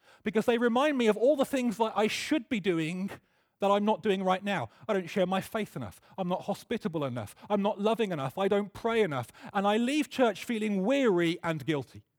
because they remind me of all the things that I should be doing that I'm not doing right now. I don't share my faith enough. I'm not hospitable enough. I'm not loving enough. I don't pray enough. And I leave church feeling weary and guilty.